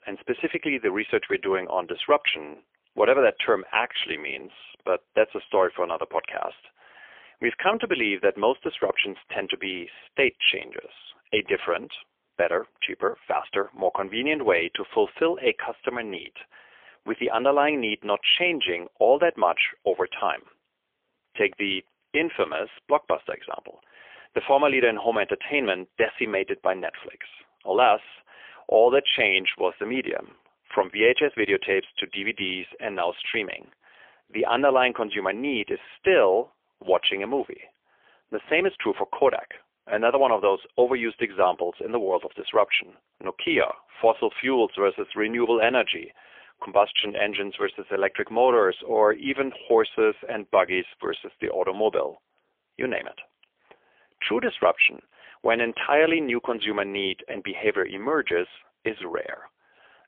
and specifically the research we're doing on disruption, whatever that term actually means, but that's a story for another podcast, we've come to believe that most disruptions tend to be state changes a different, better, cheaper, faster, more convenient way to fulfill a customer need, with the underlying need not changing all that much over time. Take the infamous Blockbuster example, the former leader in home entertainment decimated by Netflix. Alas, all that changed was the medium, from VHS videotapes to DVDs and now streaming. The underlying consumer need is still watching a movie. The same is true for Kodak, another one of those overused examples in the world of disruption. Nokia, fossil fuels versus renewable energy. Combustion engines versus electric motors, or even horses and buggies versus the automobile. You name it. True disruption, when entirely new consumer need and behavior emerges, is rare.